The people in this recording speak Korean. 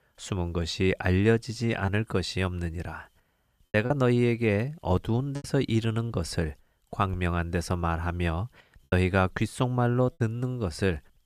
숨은 것이 알려지지 않을 것이 없느니라. 내가 너희에게 어두운 데서 이르는 것을 광명한 데서 말하며 너희가 귀 속말로 듣는 것을